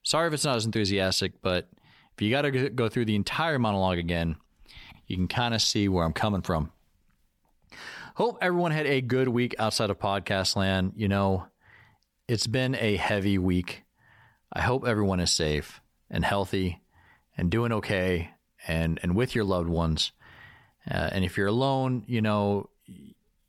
Sorry if it's not as enthusiastic, but if you got to go through the entire monologue again, you can kind of see where I'm coming from. Hope everyone had a good week outside of podcast land. You know, it's been a heavy week. I hope everyone is safe and healthy. And doing okay and and with your loved ones. Uh, and if you're alone, you know,